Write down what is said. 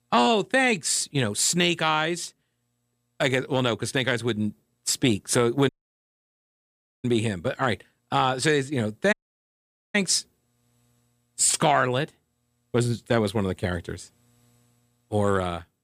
oh thanks you know snake eyes i guess well no because snake eyes wouldn't speak so it wouldn't be him but all right uh, so you know thanks scarlet was, that was one of the characters or uh,